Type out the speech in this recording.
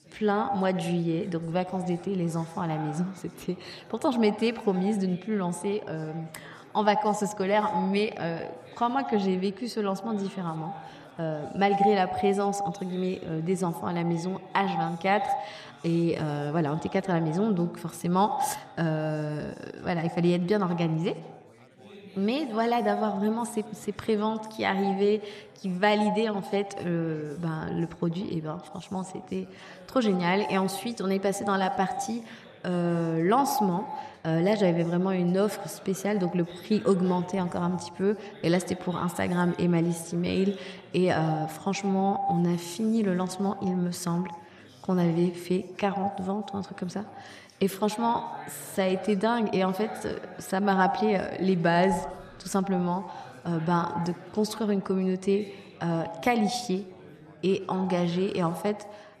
plein mois de juillet, donc vacances d'été, les enfants à la maison. C'était... Pourtant, je m'étais promise de ne plus lancer euh, en vacances scolaires, mais euh, crois-moi que j'ai vécu ce lancement différemment, euh, malgré la présence, entre guillemets, euh, des enfants à la maison, H24, et euh, voilà, on était quatre à la maison, donc forcément, euh, voilà, il fallait être bien organisé. Mais voilà, d'avoir vraiment ces, ces préventes qui arrivaient, qui validaient en fait euh, ben, le produit. Et ben, franchement, c'était trop génial. Et ensuite, on est passé dans la partie euh, lancement. Euh, là, j'avais vraiment une offre spéciale, donc le prix augmentait encore un petit peu. Et là, c'était pour Instagram et ma liste email. Et euh, franchement, on a fini le lancement. Il me semble qu'on avait fait 40 ventes ou un truc comme ça. Et franchement. Ça a été dingue et en fait, ça m'a rappelé les bases, tout simplement, euh, ben, de construire une communauté euh, qualifiée et engagée. Et en fait, euh,